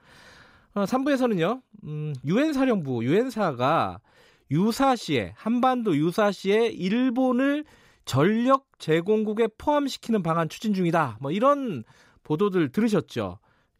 3부에서는요 유엔사령부, 음, 유엔사가 유사시에 한반도 유사시에 일본을 전력 제공국에 포함시키는 방안 추진 중이다. 뭐 이런 보도들 들으셨죠.